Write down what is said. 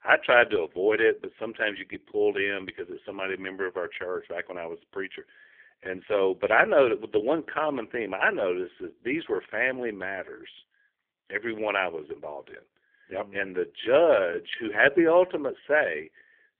I tried to avoid it, but sometimes you get pulled in because it's somebody member of our church. Back when I was a preacher and so but i know that the one common theme i noticed is these were family matters everyone i was involved in yep. and the judge who had the ultimate say